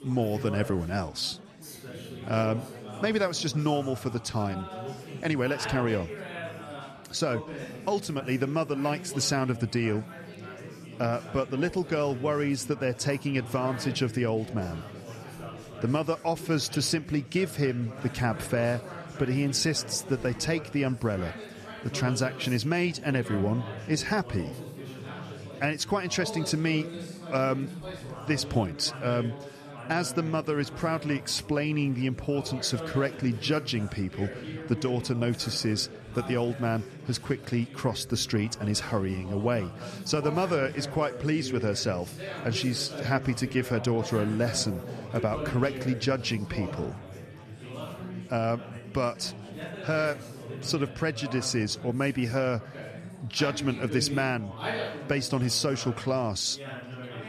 more than everyone else. Um, maybe that was just normal for the time. Anyway, let's carry on. So. Ultimately, the mother likes the sound of the deal, uh, but the little girl worries that they're taking advantage of the old man. The mother offers to simply give him the cab fare, but he insists that they take the umbrella. The transaction is made, and everyone is happy. And it's quite interesting to me um, this point. as the mother is proudly explaining the importance of correctly judging people, the daughter notices that the old man has quickly crossed the street and is hurrying away. So the mother is quite pleased with herself and she's happy to give her daughter a lesson about correctly judging people. Uh, but her sort of prejudices or maybe her judgment of this man based on his social class